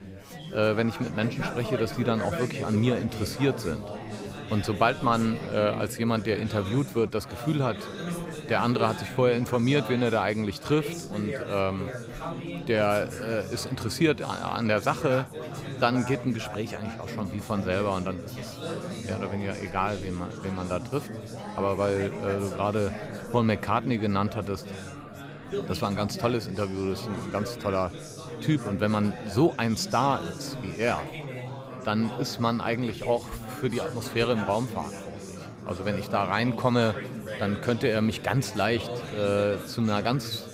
äh, wenn ich mit Menschen spreche, dass die dann auch wirklich an mir interessiert sind. Und sobald man äh, als jemand, der interviewt wird, das Gefühl hat, der andere hat sich vorher informiert, wen er da eigentlich trifft und ähm, der äh, ist interessiert an, an der Sache, dann geht ein Gespräch eigentlich auch schon wie von selber und dann ist es mehr oder weniger egal, wen man, wen man da trifft. Aber weil äh, du gerade Paul McCartney genannt hattest, das war ein ganz tolles Interview, das ist ein ganz toller Typ und wenn man so ein Star ist wie er, dann ist man eigentlich auch für die Atmosphäre im Raum verantwortlich. Also wenn ich da reinkomme, dann könnte er mich ganz leicht äh, zu einer ganz